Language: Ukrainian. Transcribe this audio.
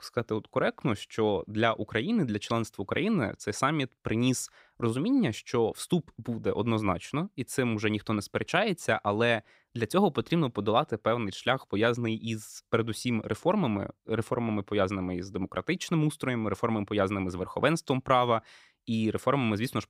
сказати, от коректно, що для України, для членства України, цей саміт приніс розуміння, що вступ буде однозначно, і цим вже ніхто не сперечається, але. Для цього потрібно подолати певний шлях, пов'язаний із передусім реформами, реформами, пов'язаними з демократичним устроєм, реформами, пов'язаними з верховенством права і реформами, звісно ж,